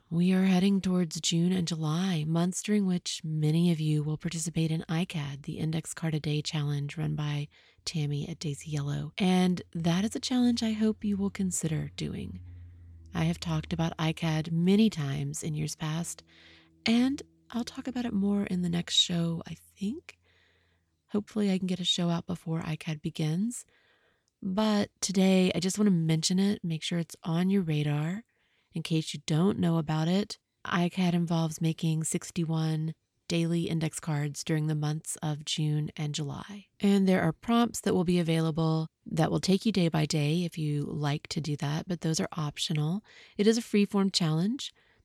we are heading towards June and July, months during which many of you will participate in ICAD, the index card a day challenge run by Tammy at Daisy Yellow. And that is a challenge I hope you will consider doing. I have talked about ICAD many times in years past, and I'll talk about it more in the next show, I think. Hopefully, I can get a show out before ICAD begins. But today, I just want to mention it, make sure it's on your radar. In case you don't know about it, ICAD involves making 61 daily index cards during the months of June and July, and there are prompts that will be available. That will take you day by day if you like to do that, but those are optional. It is a free form challenge.